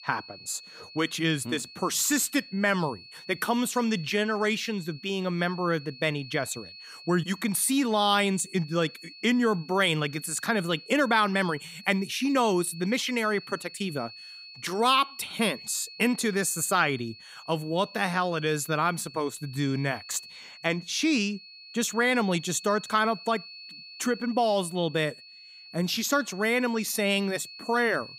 Happens, which is this mm. persistent memory that comes from the generations of being a member of the Benny Jesserin, where you can see lines in like in your brain, like it's this kind of like innerbound memory. And she knows the missionary protectiva dropped hints into this society of what the hell it is that I'm supposed to do next. And she just randomly just starts kind of like tripping balls a little bit, and she starts randomly saying this prayer.